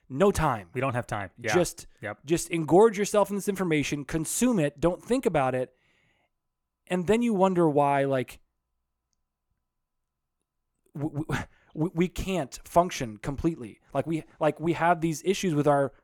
No time. We don't have time. Yeah. Just, yep. just engorge yourself in this information, consume it, don't think about it. And then you wonder why like we, we, we can't function completely. Like we like we have these issues with our